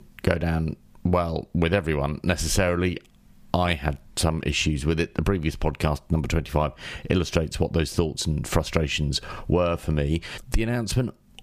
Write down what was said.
go down well with everyone necessarily. I had some issues with it. The previous podcast, number 25, illustrates what those thoughts and frustrations were for me. The announcement